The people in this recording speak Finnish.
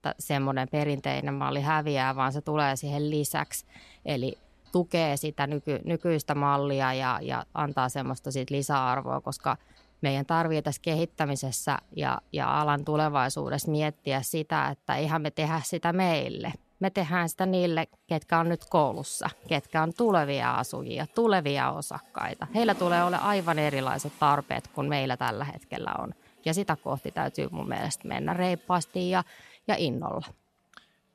semmoinen perinteinen malli häviää, vaan se tulee siihen lisäksi. Eli tukee sitä nyky, nykyistä mallia ja, ja antaa semmoista siitä lisäarvoa, koska meidän tarvitsee tässä kehittämisessä ja, ja alan tulevaisuudessa miettiä sitä, että eihän me tehdä sitä meille. Me tehdään sitä niille, ketkä on nyt koulussa, ketkä on tulevia asujia, tulevia osakkaita. Heillä tulee olla aivan erilaiset tarpeet kuin meillä tällä hetkellä on. Ja sitä kohti täytyy mun mielestä mennä reippaasti ja, ja innolla.